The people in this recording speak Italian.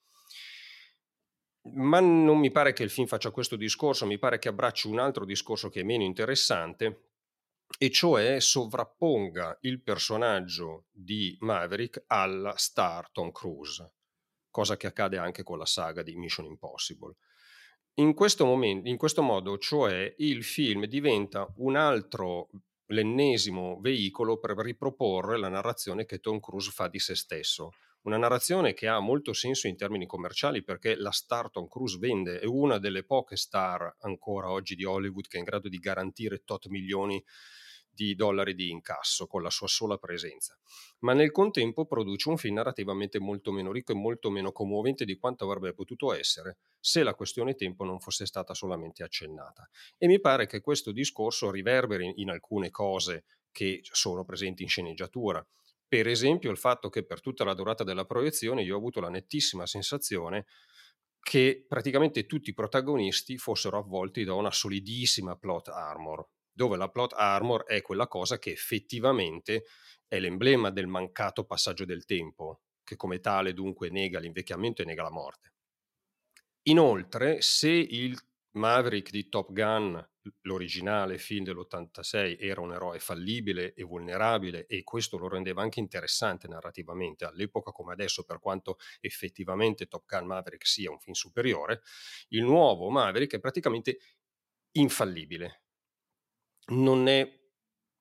Ma non mi pare che il film faccia questo discorso, mi pare che abbracci un altro discorso che è meno interessante. E cioè, sovrapponga il personaggio di Maverick alla star Tom Cruise, cosa che accade anche con la saga di Mission Impossible. In questo, momento, in questo modo, cioè, il film diventa un altro, l'ennesimo veicolo per riproporre la narrazione che Tom Cruise fa di se stesso. Una narrazione che ha molto senso in termini commerciali perché la star Tom Cruise vende è una delle poche star ancora oggi di Hollywood che è in grado di garantire tot milioni di di dollari di incasso con la sua sola presenza, ma nel contempo produce un film narrativamente molto meno ricco e molto meno commovente di quanto avrebbe potuto essere se la questione tempo non fosse stata solamente accennata. E mi pare che questo discorso riverberi in, in alcune cose che sono presenti in sceneggiatura, per esempio il fatto che per tutta la durata della proiezione io ho avuto la nettissima sensazione che praticamente tutti i protagonisti fossero avvolti da una solidissima plot armor dove la plot armor è quella cosa che effettivamente è l'emblema del mancato passaggio del tempo, che come tale dunque nega l'invecchiamento e nega la morte. Inoltre, se il Maverick di Top Gun, l'originale film dell'86, era un eroe fallibile e vulnerabile, e questo lo rendeva anche interessante narrativamente, all'epoca come adesso, per quanto effettivamente Top Gun Maverick sia un film superiore, il nuovo Maverick è praticamente infallibile. Non è